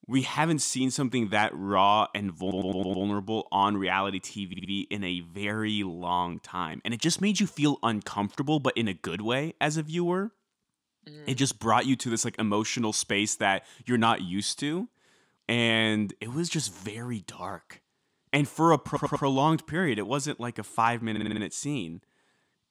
we haven't seen something that raw and vulnerable on reality TV in a very long time. And it just made you feel uncomfortable, but in a good way as a viewer. It just brought you to this like emotional space that you're not used to and it was just very dark. And for a prolonged period, it wasn't like a 5-minute scene.